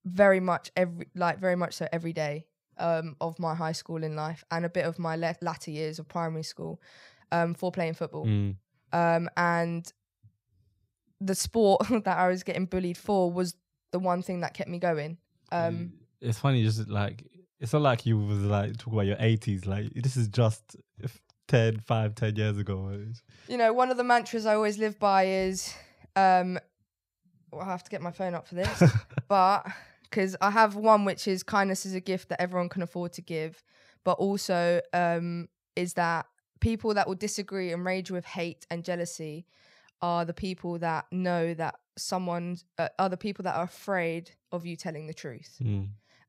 very much every, like very much so, every day. Um, of my high school in life and a bit of my le- latter years of primary school um, for playing football mm. um, and the sport that i was getting bullied for was the one thing that kept me going um, it's funny just like it's not like you was like talking about your 80s like this is just 10 5 10 years ago you know one of the mantras i always live by is um, i have to get my phone up for this but because I have one, which is kindness is a gift that everyone can afford to give. But also, um, is that people that will disagree and rage with hate and jealousy are the people that know that someone uh, are the people that are afraid of you telling the truth. Mm.